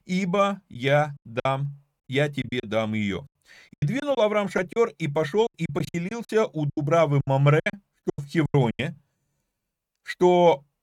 ибо я дам, я тебе дам ее. И двинул Авраам Шатер и пошел и поселился у Дубравы Мамре, что в Хевроне, что